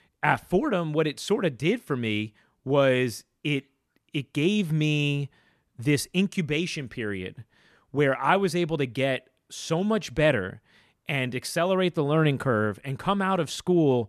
at Fordham, what it sort of did for me was it it gave me this incubation period where I was able to get so much better and accelerate the learning curve and come out of school